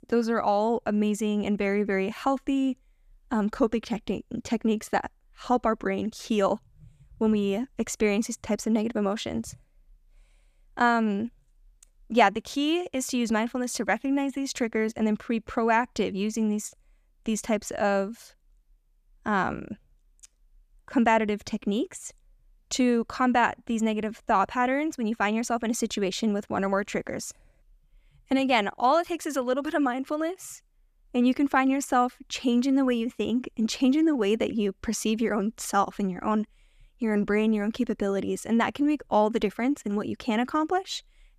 those are all amazing and very, very healthy um, coping techni- techniques that help our brain heal when we experience these types of negative emotions. Um, yeah, the key is to use mindfulness to recognize these triggers and then pre- proactive using these these types of um combative techniques to combat these negative thought patterns when you find yourself in a situation with one or more triggers and again all it takes is a little bit of mindfulness and you can find yourself changing the way you think and changing the way that you perceive your own self and your own your own brain your own capabilities and that can make all the difference in what you can accomplish